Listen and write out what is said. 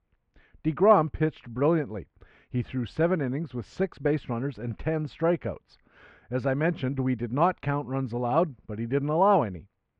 DeGrom pitched brilliantly. He threw seven innings with six base runners and ten strikeouts. As I mentioned, we did not count runs allowed, but he didn't allow any.